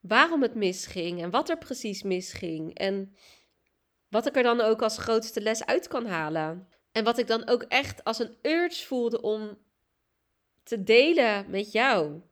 waarom het misging en wat er precies misging. En wat ik er dan ook als grootste les uit kan halen. En wat ik dan ook echt als een urge voelde om te delen met jou.